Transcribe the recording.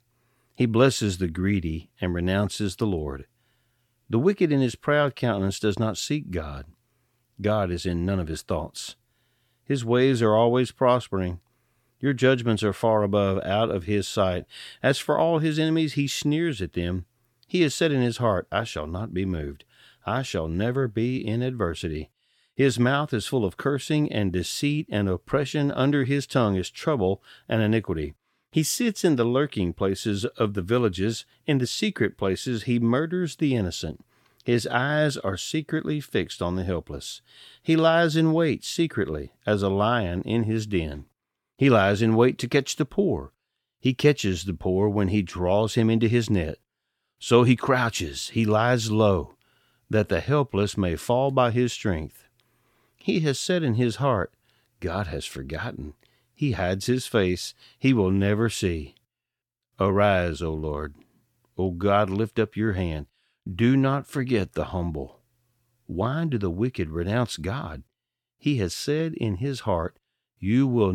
He blesses the greedy and renounces the Lord. The wicked in his proud countenance does not seek God. God is in none of his thoughts. His ways are always prospering. Your judgments are far above, out of his sight. As for all his enemies, he sneers at them. He has said in his heart, I shall not be moved. I shall never be in adversity. His mouth is full of cursing and deceit and oppression. Under his tongue is trouble and iniquity. He sits in the lurking places of the villages. In the secret places, he murders the innocent. His eyes are secretly fixed on the helpless. He lies in wait secretly as a lion in his den. He lies in wait to catch the poor. He catches the poor when he draws him into his net. So he crouches, he lies low, that the helpless may fall by his strength. He has said in his heart, God has forgotten. He hides his face, he will never see. Arise, O Lord. O God, lift up your hand. Do not forget the humble. Why do the wicked renounce God? He has said in his heart, You will